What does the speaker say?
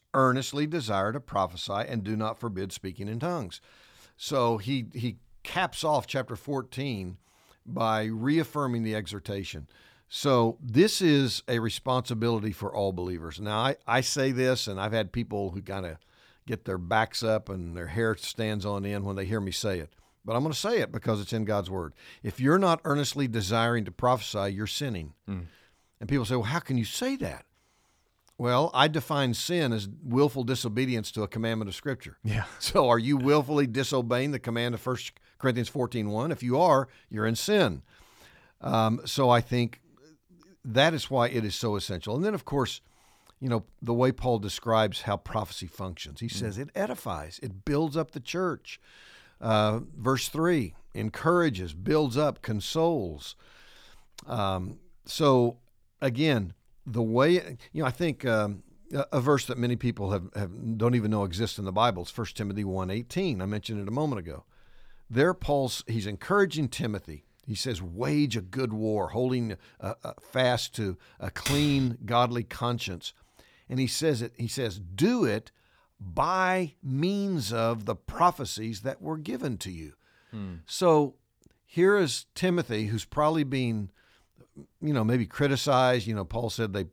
earnestly desire to prophesy and do not forbid speaking in tongues. So he he caps off chapter 14 by reaffirming the exhortation so this is a responsibility for all believers now I, I say this and I've had people who kind of get their backs up and their hair stands on end when they hear me say it but I'm going to say it because it's in God's word if you're not earnestly desiring to prophesy you're sinning mm. and people say well how can you say that well I define sin as willful disobedience to a commandment of scripture yeah so are you willfully disobeying the command of first corinthians 14.1 if you are, you're in sin. Um, so i think that is why it is so essential. and then, of course, you know, the way paul describes how prophecy functions, he mm-hmm. says it edifies, it builds up the church. Uh, verse 3, encourages, builds up, consoles. Um, so, again, the way, you know, i think um, a, a verse that many people have have don't even know exists in the bible is 1 timothy 1.18. i mentioned it a moment ago. Their pulse, he's encouraging Timothy. He says, wage a good war, holding uh, uh, fast to a clean, godly conscience. And he says it he says, do it by means of the prophecies that were given to you. Hmm. So here is Timothy, who's probably being, you know maybe criticized, you know Paul said they